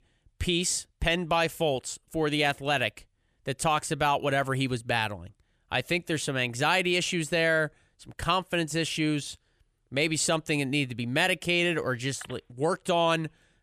piece penned by fultz for the athletic that talks about whatever he was battling i think there's some anxiety issues there some confidence issues maybe something that needed to be medicated or just worked on